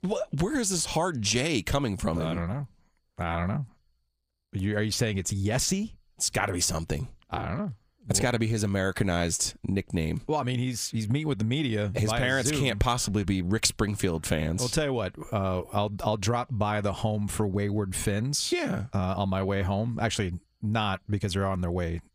what? where is this hard J coming from? I don't anymore? know. I don't know. Are you, are you saying it's Yessie? It's got to be something. I don't know it has got to be his Americanized nickname. Well, I mean, he's, he's meeting with the media. His parents Zoom. can't possibly be Rick Springfield fans. Well, I'll tell you what, uh, I'll, I'll drop by the home for Wayward Fins yeah. uh, on my way home. Actually, not because they're on their way